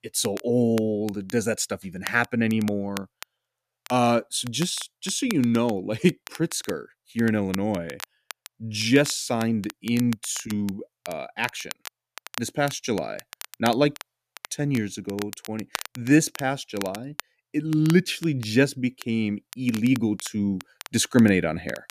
it's so old does that stuff even happen anymore uh so just just so you know like pritzker here in illinois just signed into uh, action this past july not like 10 years ago 20 this past july it literally just became illegal to discriminate on hair